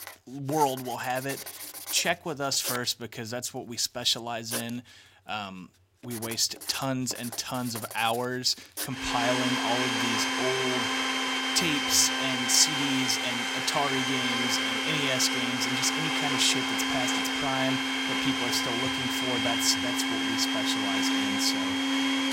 world will have it. Check with us first because that's what we specialize in. Um, we waste tons and tons of hours compiling all of these old tapes and CDs and Atari games and NES games and just any kind of shit that's past its prime, but people are still looking for that's that's what we specialize in. so,